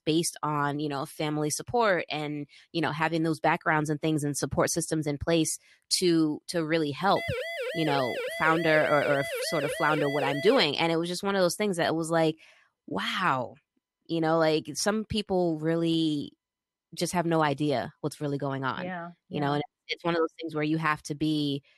based on you know family support and you know having those backgrounds and things and support systems in place to to really help you know, founder or, or sort of flounder what I'm doing, and it was just one of those things that it was like, wow, you know, like some people really just have no idea what's really going on. Yeah, you yeah. know, and it's one of those things where you have to be,